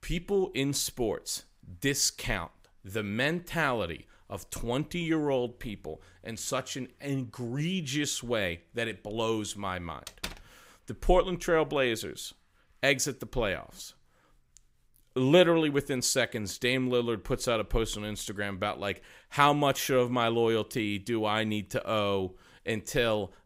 People in sports discount the mentality of 20 year old people in such an egregious way that it blows my mind. The Portland Trail Blazers exit the playoffs literally within seconds, dame lillard puts out a post on instagram about like how much of my loyalty do i need to owe until